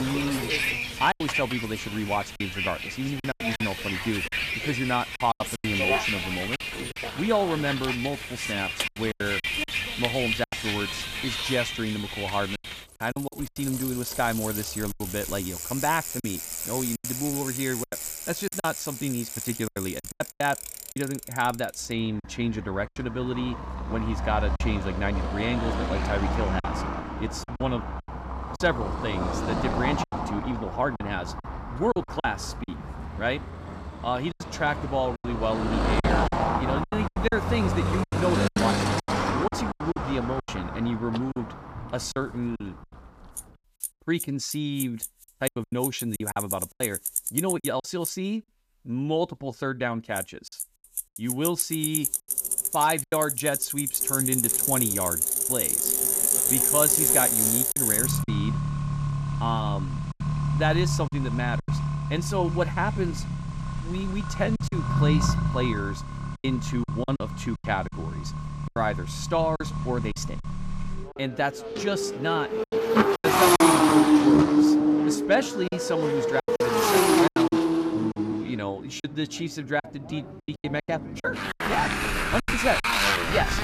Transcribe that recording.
you, I always tell people they should rewatch games regardless, even if you're not using all twenty-two, because you're not caught up in the emotion of the moment. We all remember multiple snaps where Mahomes afterwards is gesturing to Michael Hardman kind of what we've seen him doing with Sky Skymore this year a little bit, like, you know, come back to me. No, you need to move over here, whatever. That's just not something he's particularly adept at. He doesn't have that same change of direction ability when he's got to change, like, 90-degree angles that, like, Tyreek Hill has. It's one of several things that differentiate the two, even though Hardman has world-class speed, right? Uh, he doesn't track the ball really well in the air. You know, you know there are things that you would notice watching that. But once you remove the emotion and you removed a certain preconceived type of notion that you have about a player. You know what else you'll see, multiple third down catches. You will see 5-yard jet sweeps turned into 20-yard plays because he's got unique and rare speed. Um that is something that matters. And so what happens we we tend to place players into one of two categories. They're either stars or they stink. And that's just not—that's not the way the world works. Right. Especially someone who's drafted in the second round. Who you know should the Chiefs have drafted DK Metcalf? Sure, yeah, hundred percent, yes.